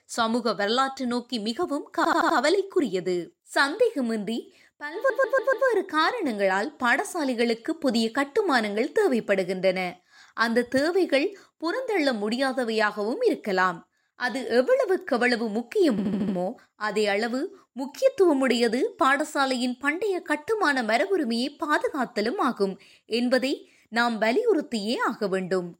சமூக வரலாற்று நோக்கி மிகவும் கவலைக்குரியது சந்தேகமின்றி பல்வேறு காரணங்களால் பாடசாலைகளுக்கு புதிய கட்டுமானங்கள் தேவைப்படுகின்றன அந்த தேவைகள் இருக்கலாம் அது எவ்வளவு எவ்வளவு முக்கியமோ அதே அளவு முக்கியத்துவம் உடையது பாடசாலையின் பண்டைய கட்டுமான மரபுரிமையை பாதுகாத்தலும் ஆகும் என்பதை நாம் வலியுறுத்தியே ஆக வேண்டும்